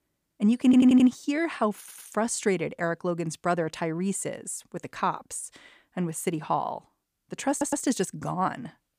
And you can hear how frustrated Eric Logan's brother Tyrese is with the cops and with City Hall. The trust is just gone.